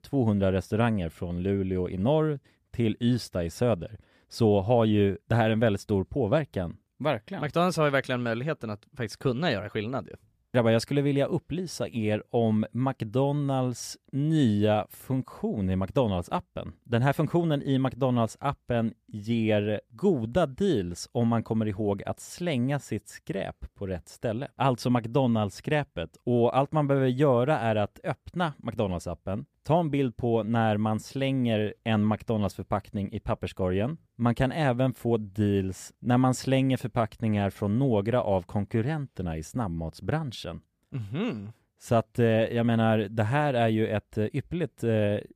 200 restauranger från Luleå i norr till Ystad i söder, så har ju det här en väldigt stor påverkan. Verkligen. McDonalds har ju verkligen möjligheten att faktiskt kunna göra skillnad. Ju. Grabbar, jag skulle vilja upplysa er om McDonalds nya funktion i McDonalds-appen. Den här funktionen i McDonalds-appen ger goda deals om man kommer ihåg att slänga sitt skräp på rätt ställe. Alltså McDonalds-skräpet. Och allt man behöver göra är att öppna McDonalds-appen Ta en bild på när man slänger en McDonalds förpackning i papperskorgen. Man kan även få deals när man slänger förpackningar från några av konkurrenterna i snabbmatsbranschen. Mm-hmm. Så att jag menar, det här är ju ett ypperligt